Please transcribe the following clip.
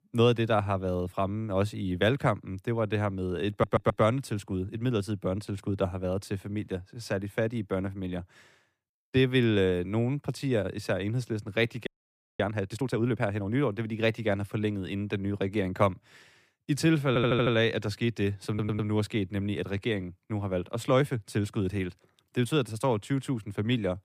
Noget af det, der har været fremme også i valgkampen, det var det her med et børnetilskud, et midlertidigt børnetilskud, der har været til familier, særligt fattige børnefamilier. Det vil øh, nogle partier, især Enhedslisten, rigtig gerne have. Det stod til at udløbe her hen over nytår. Det vil de ikke rigtig gerne have forlænget, inden den nye regering kom. I tilfælde af, at der skete det, som nu er sket, nemlig at regeringen nu har valgt at sløjfe tilskuddet helt. Det betyder, at der står 20.000 familier,